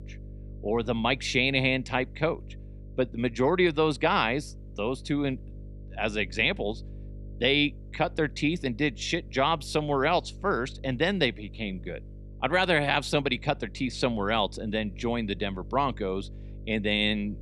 or the Mike Shanahan type coach. But the majority of those guys, those two in, as examples, they cut their teeth and did shit jobs somewhere else first, and then they became good. I'd rather have somebody cut their teeth somewhere else and then join the Denver Broncos and then